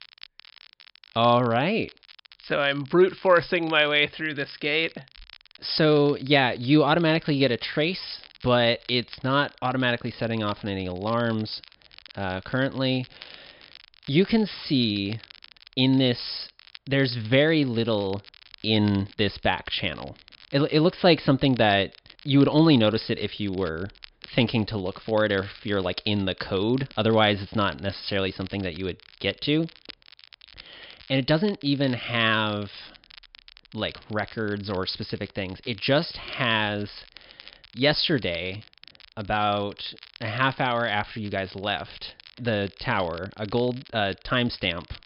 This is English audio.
All right. So I'm brute forcing my way through this gate. So, yeah, you automatically get a trace, but it's not automatically setting off any alarms. Uh, currently, you can see in this, there's very little in this back channel. It, it looks like something that you would only notice it if you were thinking to look for it or if you're like in the code. Otherwise, it's not necessarily something that you would get to. And it doesn't even have like records or specific things, it just has yesterday about a half hour after you guys left the tower a gold uh timestamp